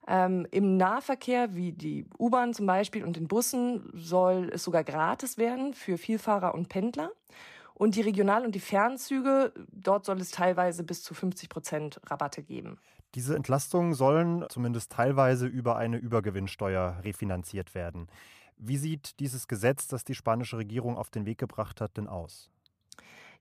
Im Nahverkehr, wie die U-Bahn zum Beispiel und den Bussen, soll es sogar gratis werden für Vielfahrer und Pendler. Und die Regional- und die Fernzüge, dort soll es teilweise bis zu 50 Prozent Rabatte geben. Diese Entlastungen sollen zumindest teilweise über eine Übergewinnsteuer refinanziert werden. Wie sieht dieses Gesetz, das die spanische Regierung auf den Weg gebracht hat, denn aus?